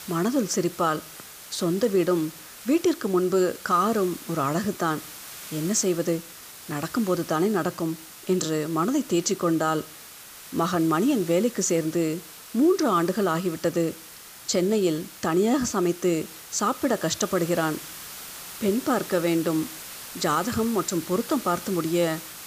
மனதுள் சிரிப்பால் சொந்த வீடும் வீட்டிற்கு முன்பு காரும் ஒரு அழகுதான் என்ன செய்வது நடக்கும்போது தானே நடக்கும் என்று மனதை தேற்றி கொண்டால் மகன் மணியன் வேலைக்கு சேர்ந்து மூன்று ஆண்டுகள் ஆகிவிட்டது சென்னையில் தனியாக சமைத்து சாப்பிட கஷ்டப்படுகிறான் பெண் பார்க்க வேண்டும் ஜாதகம் மற்றும் பொருத்தம் பார்த்து முடிய